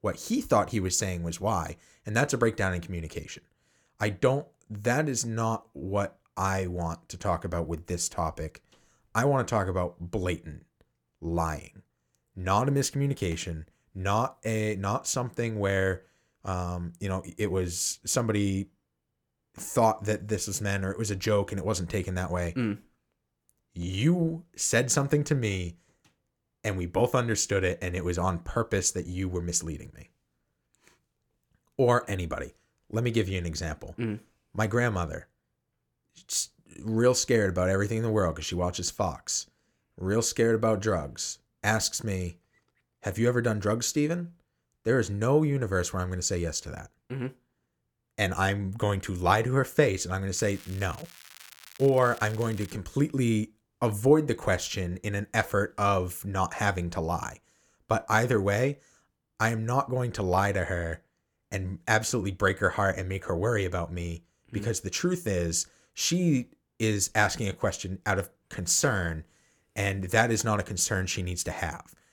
what he thought he was saying was y and that's a breakdown in communication i don't that is not what i want to talk about with this topic I want to talk about blatant lying, not a miscommunication, not a not something where um, you know, it was somebody thought that this was men or it was a joke and it wasn't taken that way. Mm. You said something to me and we both understood it, and it was on purpose that you were misleading me. Or anybody. Let me give you an example. Mm. My grandmother Real scared about everything in the world because she watches Fox, real scared about drugs, asks me, Have you ever done drugs, Steven? There is no universe where I'm going to say yes to that. Mm-hmm. And I'm going to lie to her face and I'm going to say no. Or I'm going to completely avoid the question in an effort of not having to lie. But either way, I am not going to lie to her and absolutely break her heart and make her worry about me mm-hmm. because the truth is she is asking a question out of concern and that is not a concern she needs to have